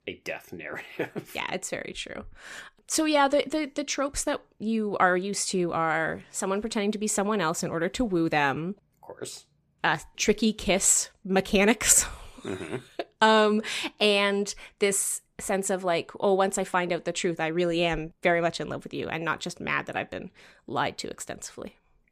a death narrative. yeah, it's very true. So yeah, the, the, the tropes that you are used to are someone pretending to be someone else in order to woo them. Of course. a uh, tricky kiss mechanics. mm-hmm. um, and this sense of like, oh, once I find out the truth, I really am very much in love with you and not just mad that I've been lied to extensively.